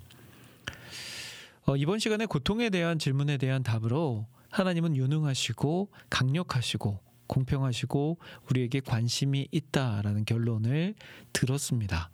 어, 이번 시간에 고통에 대한 질문에 대한 답으로 하나님은 유능하시고 강력하시고 공평하시고 우리에게 관심이 있다라는 결론을 들었습니다.